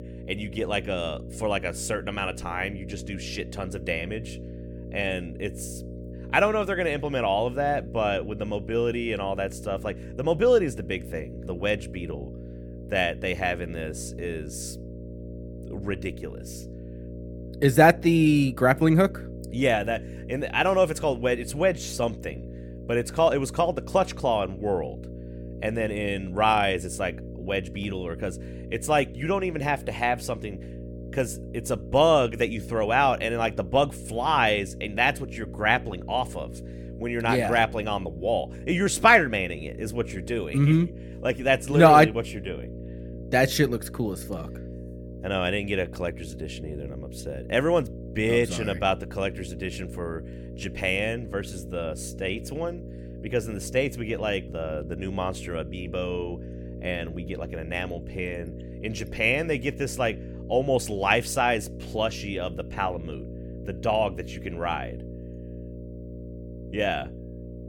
and you get like a for like a certain amount of time you just do shit tons of damage, and it's I don't know if they're gonna implement all of that, but with the mobility and all that stuff, like the mobility is the big thing. The wedge beetle that they have in this is ridiculous. Is that the grappling hook? Yeah, that And I don't know if it's called wedge it's wedge something, but it's called it was called the clutch claw in World. And then in Rise it's like wedge beetle or cuz it's like you don't even have to have something cuz it's a bug that you throw out and then like the bug flies and that's what you're grappling off of when you're not yeah. grappling on the wall. You're Spider-Man-ing spidermaning it is what you're doing. Mm-hmm. Like that's literally no, I, what you're doing. That shit looks cool as fuck. I know I didn't get a collector's edition either, and I'm upset. Everyone's bitching about the collector's edition for Japan versus the States one. Because in the States we get like the, the new monster amiibo, and we get like an enamel pin. In Japan, they get this like almost life size plushie of the Palamut, the dog that you can ride. Yeah.